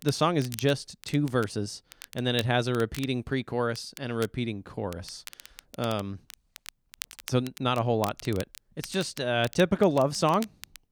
the song is just two verses, and then it has a repeating pre chorus and a repeating chorus. Um, so, not a whole lot to it. It's just a typical love song.